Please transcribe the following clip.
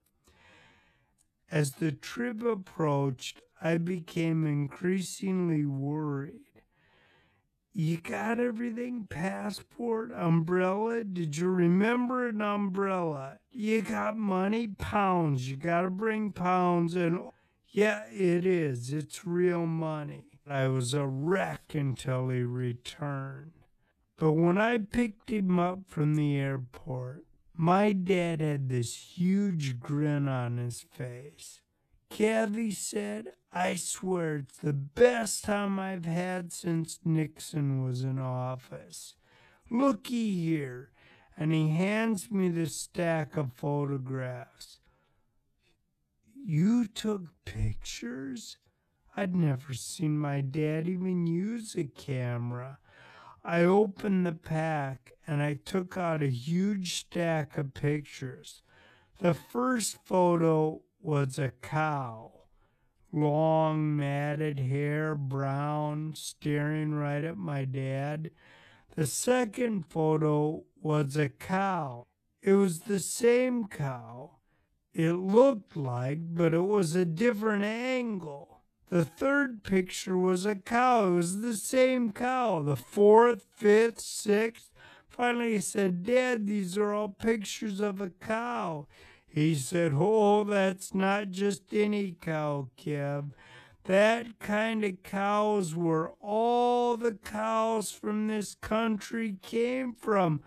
As the trip approached, I became increasingly worried. You got everything? Passport, umbrella? Did you remember an umbrella? You got money, pounds? You got to bring pounds and Yeah, it is. It's real money. I was a wreck until he returned. But when I picked him up from the airport, my dad had this huge grin on his face. Cavie said, I swear it's the best time I've had since Nixon was in office. Looky here, and he hands me the stack of photographs. You took pictures? I'd never seen my dad even use a camera. I opened the pack and I took out a huge stack of pictures. The first photo was a cow, long, matted hair, brown, staring right at my dad. The second photo was a cow. It was the same cow. It looked like, but it was a different angle. The third picture was a cow. It was the same cow. The fourth, fifth, sixth. Finally, I said, Dad, these are all pictures of a cow. He said, Oh, that's not just any cow, Kev. That kind of cow is where all the cows from this country came from.